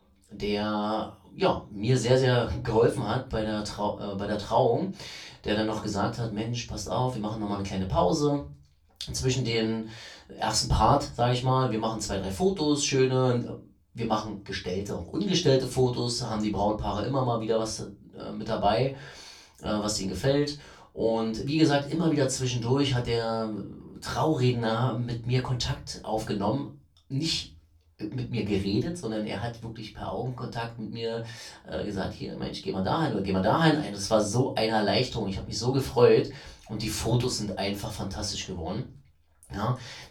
der ja, mir sehr, sehr geholfen hat bei der, Trau- äh, bei der Trauung. Der dann noch gesagt hat: Mensch, passt auf, wir machen nochmal eine kleine Pause. Zwischen dem ersten Part, sage ich mal, wir machen zwei, drei Fotos, schöne. Wir machen gestellte, auch ungestellte Fotos. Haben die Brautpaare immer mal wieder was äh, mit dabei? Was ihnen gefällt. Und wie gesagt, immer wieder zwischendurch hat der Trauredner mit mir Kontakt aufgenommen. Nicht mit mir geredet, sondern er hat wirklich per Augenkontakt mit mir gesagt: Hier, Mensch, geh mal da oder geh mal da hin. Das war so eine Erleichterung. Ich habe mich so gefreut. Und die Fotos sind einfach fantastisch geworden. Ja,